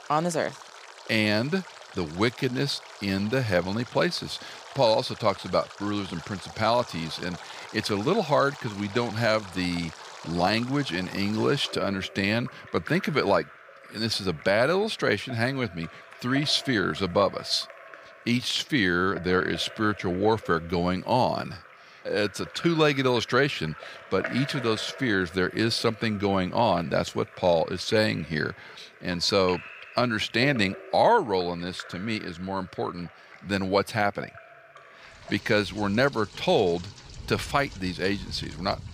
on this earth. And the wickedness in the heavenly places. Paul also talks about rulers and principalities. And it's a little hard because we don't have the language in English to understand, but think of it like, and this is a bad illustration hang with me three spheres above us each sphere there is spiritual warfare going on it's a two-legged illustration but each of those spheres there is something going on that's what paul is saying here and so understanding our role in this to me is more important than what's happening because we're never told to fight these agencies we're not